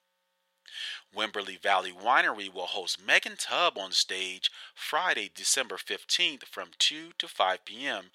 Wimberley Valley Winery will host Megan Tubb on stage Friday, December 15th, from 2 to 5 p.m.